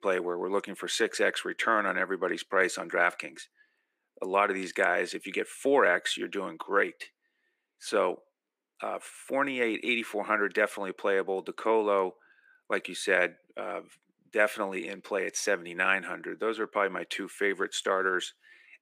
play where we're looking for 6X return on everybody's price on DraftKings. A lot of these guys, if you get 4X, you're doing great. So, uh, 48, 8400 definitely playable. DeColo, like you said, uh, definitely in play at 7,900. Those are probably my two favorite starters.